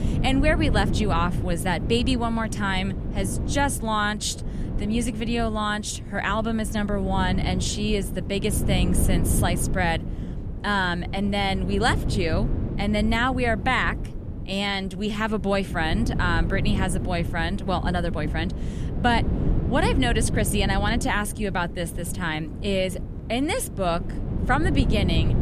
and where we left you off was that "Baby One More Time" has just launched, the music video launched, her album is number one, and she is the biggest thing since sliced bread. Um, and then we left you, and then now we are back, and we have a boyfriend. Um, Britney has a boyfriend, well, another boyfriend, but what i've noticed chrissy and i wanted to ask you about this this time is in this book from the beginning